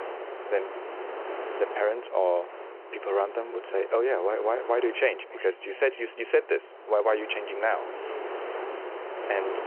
then the parents or People around them would say, Oh yeah, why why why do you change? Because you, you said you, you said this. Why why are you changing now? Mm. And